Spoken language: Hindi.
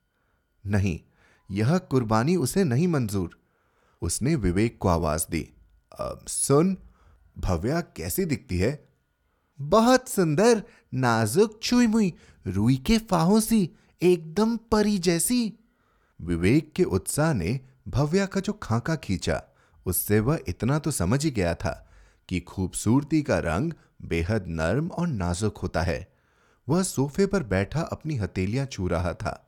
नहीं यह कुर्बानी उसे नहीं मंजूर उसने विवेक को आवाज दी सुन भव्या कैसी दिखती है बहुत सुंदर नाजुक छुई मुई रुई के फाहों सी एकदम परी जैसी विवेक के उत्साह ने भव्या का जो खाका खींचा उससे वह इतना तो समझ ही गया था कि खूबसूरती का रंग बेहद नर्म और नाजुक होता है वह सोफे पर बैठा अपनी हथेलियां छू रहा था